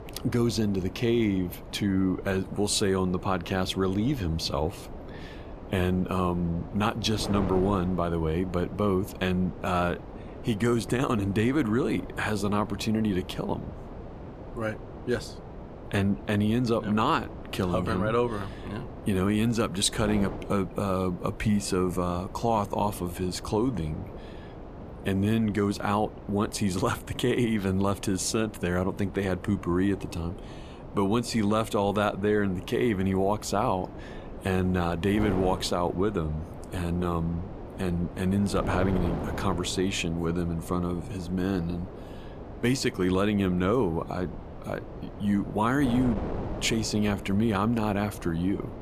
Goes into the cave to, as we'll say on the podcast, relieve himself, and um, not just number one, by the way, but both. And uh, he goes down, and David really has an opportunity to kill him. Right. Yes. And and he ends up yeah. not killing Huffing him. right over him. Yeah. You know, he ends up just cutting a a, a piece of uh, cloth off of his clothing. And then goes out once he's left the cave and left his scent there. I don't think they had poopery at the time. But once he left all that there in the cave and he walks out and uh, David walks out with him and um and and ends up having a conversation with him in front of his men and basically letting him know I, I you why are you chasing after me? I'm not after you.